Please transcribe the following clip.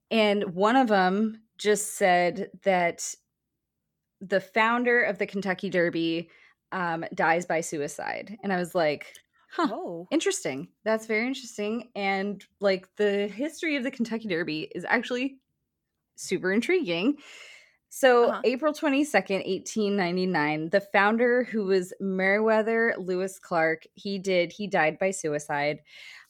and one of them just said that the founder of the kentucky derby um, dies by suicide and i was like huh, oh interesting that's very interesting and like the history of the kentucky derby is actually super intriguing so uh-huh. april 22nd 1899 the founder who was meriwether lewis clark he did he died by suicide